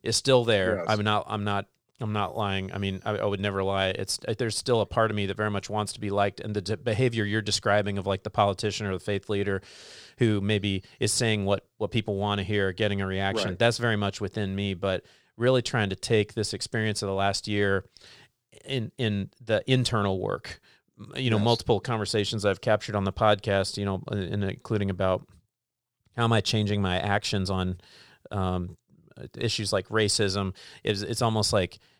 it's still there yes. i'm not i'm not I'm not lying. I mean, I, I would never lie. It's there's still a part of me that very much wants to be liked, and the de- behavior you're describing of like the politician or the faith leader, who maybe is saying what, what people want to hear, getting a reaction. Right. That's very much within me. But really trying to take this experience of the last year, in in the internal work, you know, yes. multiple conversations I've captured on the podcast, you know, and in, including about how am I changing my actions on. um issues like racism is it's almost like